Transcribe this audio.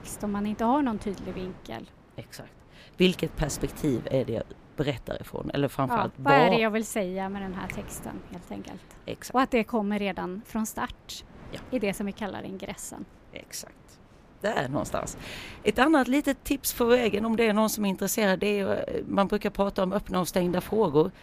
om man inte har någon tydlig vinkel. Exakt. Vilket perspektiv är det jag berättar ifrån? Eller framförallt ja, Vad är det jag vill säga med den här texten helt enkelt? Exakt. Och att det kommer redan från start ja. i det som vi kallar ingressen. Exakt. Där någonstans. Ett annat litet tips för vägen om det är någon som är intresserad. Det är, man brukar prata om öppna och stängda frågor.